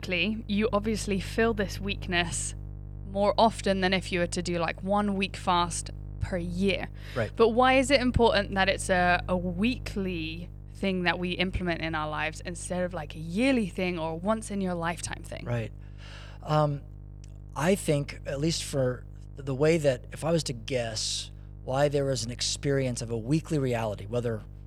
you obviously feel this weakness more often than if you were to do like one week fast per year. Right. But why is it important that it's a a weekly thing that we implement in our lives instead of like a yearly thing or a once in your lifetime thing? Right. Um, I think at least for. The way that if I was to guess why there is an experience of a weekly reality, whether